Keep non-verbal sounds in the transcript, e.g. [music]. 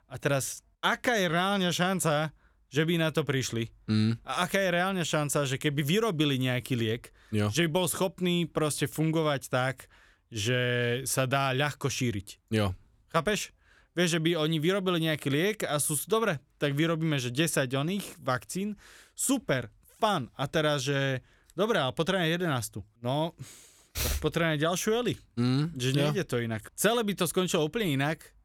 A teraz... Aká je reálna šanca, že by na to prišli? Mm. A aká je reálna šanca, že keby vyrobili nejaký liek, jo. že by bol schopný proste fungovať tak, že sa dá ľahko šíriť? Jo. Chápeš? Vieš, že by oni vyrobili nejaký liek a sú... sú dobre, tak vyrobíme, že 10 oných vakcín. Super. fan. A teraz, že... Dobre, ale potrebujeme 11. No, [súr] potrebujeme ďalšiu Eli. Mm. Že nejde jo. to inak. Celé by to skončilo úplne inak,